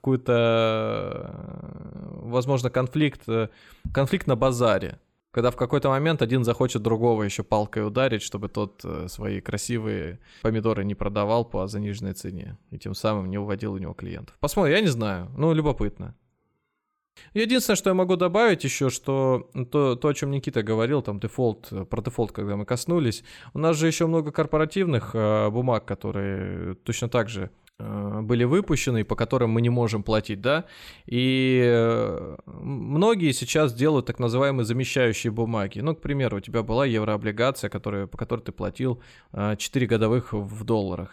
возможно, конфликт, конфликт на базаре, когда в какой-то момент один захочет другого еще палкой ударить, чтобы тот свои красивые помидоры не продавал по заниженной цене и тем самым не уводил у него клиентов. Посмотрим, я не знаю, ну любопытно. И единственное, что я могу добавить еще, что то, то о чем Никита говорил, там дефолт, про дефолт, когда мы коснулись, у нас же еще много корпоративных бумаг, которые точно так же были выпущены, по которым мы не можем платить, да, и многие сейчас делают так называемые замещающие бумаги, ну, к примеру, у тебя была еврооблигация, которая, по которой ты платил 4 годовых в